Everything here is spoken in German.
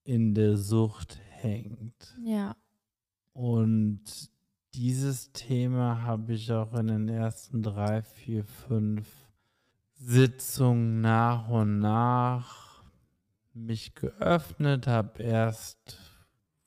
In der Sucht hängt. Ja. Und dieses Thema habe ich auch in den ersten drei, vier, fünf Sitzungen nach und nach mich geöffnet, habe erst